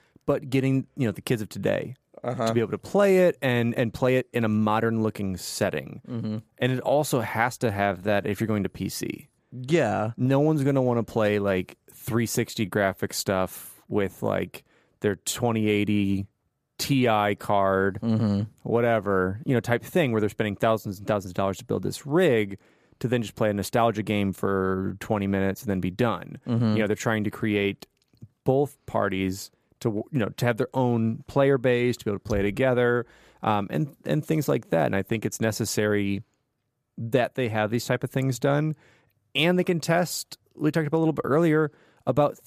but getting you know the kids of today uh-huh. to be able to play it and and play it in a modern looking setting mm-hmm. and it also has to have that if you're going to PC yeah no one's gonna want to play like 360 graphics stuff with like their 2080 TI card mm-hmm. whatever you know type thing where they're spending thousands and thousands of dollars to build this rig. To then just play a nostalgia game for twenty minutes and then be done. Mm-hmm. You know they're trying to create both parties to you know to have their own player base to be able to play together um, and and things like that. And I think it's necessary that they have these type of things done, and they can test. We talked about a little bit earlier about